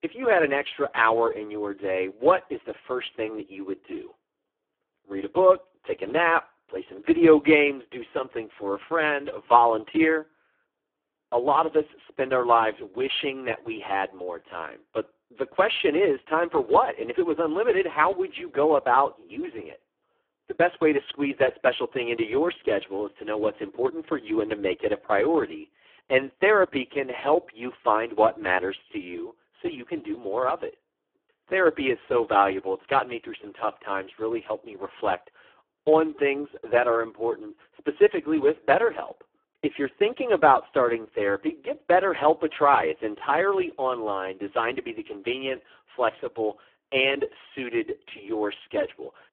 if you had an extra hour in your day what is the first thing that you would do read a book take a nap play some video games do something for a friend volunteer a lot of us spend our lives wishing that we had more time but. The question is, time for what? And if it was unlimited, how would you go about using it? The best way to squeeze that special thing into your schedule is to know what's important for you and to make it a priority. And therapy can help you find what matters to you so you can do more of it. Therapy is so valuable. It's gotten me through some tough times, really helped me reflect on things that are important, specifically with BetterHelp. If you're thinking about starting therapy, give BetterHelp a try. It's entirely online, designed to be the convenient, flexible, and suited to your schedule.